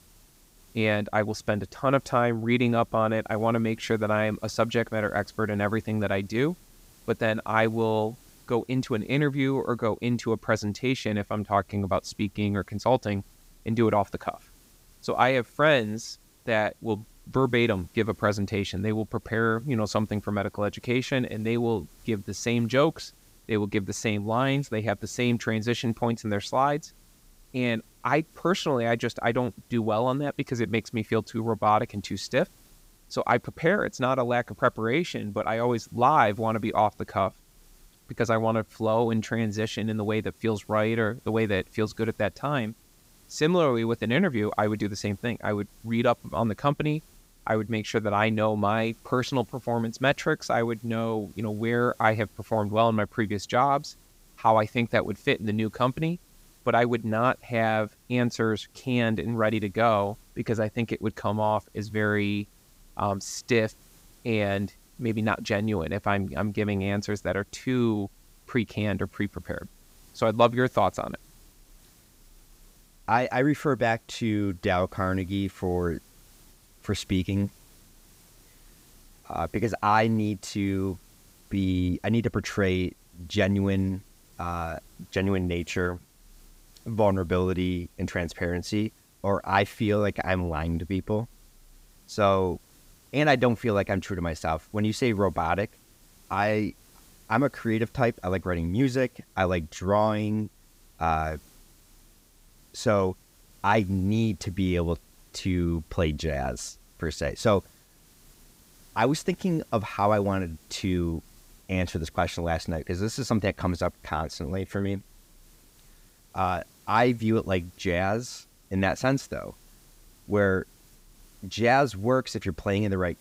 and I will spend a ton of time reading up on it. I want to make sure that I am a subject matter expert in everything that I do. But then I will go into an interview or go into a presentation if I'm talking about speaking or consulting and do it off the cuff. So I have friends that will verbatim give a presentation they will prepare you know something for medical education and they will give the same jokes they will give the same lines they have the same transition points in their slides and i personally i just i don't do well on that because it makes me feel too robotic and too stiff so i prepare it's not a lack of preparation but i always live want to be off the cuff because i want to flow and transition in the way that feels right or the way that feels good at that time similarly with an interview i would do the same thing i would read up on the company I would make sure that I know my personal performance metrics. I would know, you know, where I have performed well in my previous jobs, how I think that would fit in the new company, but I would not have answers canned and ready to go because I think it would come off as very um, stiff and maybe not genuine if I'm I'm giving answers that are too pre canned or pre prepared. So I'd love your thoughts on it. I, I refer back to Dow Carnegie for for speaking uh, because I need to be I need to portray genuine uh, genuine nature vulnerability and transparency or I feel like I'm lying to people so and I don't feel like I'm true to myself when you say robotic I I'm a creative type I like writing music I like drawing uh so I need to be able to to play jazz per se, so I was thinking of how I wanted to answer this question last night because this is something that comes up constantly for me. Uh, I view it like jazz in that sense, though, where jazz works if you're playing in the right